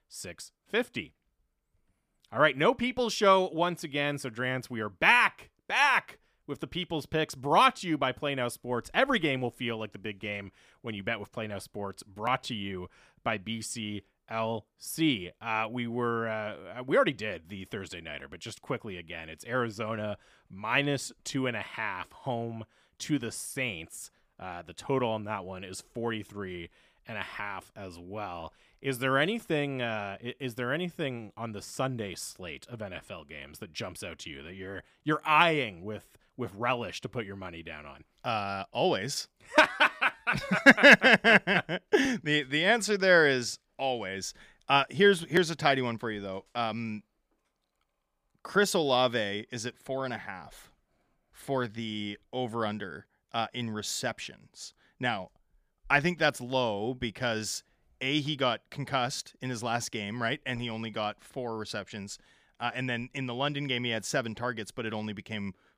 6:50. All right, no people show once again. So Drance, we are back, back. With the people's picks brought to you by Play Now Sports. Every game will feel like the big game when you bet with Play Now Sports. Brought to you by BCLC. Uh, we were uh, we already did the Thursday Nighter, but just quickly again, it's Arizona minus two and a half, home to the Saints. Uh, the total on that one is 43 and a half as well. Is there anything? Uh, is there anything on the Sunday slate of NFL games that jumps out to you that you're you're eyeing with with relish to put your money down on? Uh, always. the the answer there is always. Uh, here's here's a tidy one for you though. Um, Chris Olave is at four and a half for the over under uh, in receptions. Now, I think that's low because. A, he got concussed in his last game, right? And he only got four receptions. Uh, and then in the London game, he had seven targets, but it only became